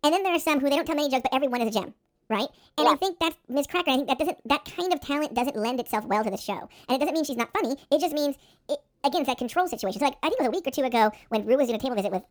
And then there are some who they don't tell many jokes, but every one is a gem, right? And yeah. I think that's Ms. Cracker, and I think that doesn't that kind of talent doesn't lend itself well to the show. And it doesn't mean she's not funny. It just means it again it's that control situation. So like I think it was a week or two ago when Rue was doing a table visit with